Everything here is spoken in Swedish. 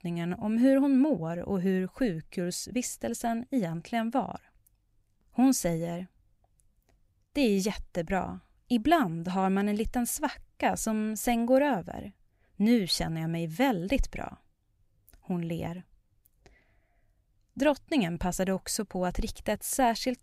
om hur hon mår och hur sjukhusvistelsen egentligen var. Hon säger. Det är jättebra. Ibland har man en liten svacka som sen går över. Nu känner jag mig väldigt bra. Hon ler. Drottningen passade också på att rikta ett särskilt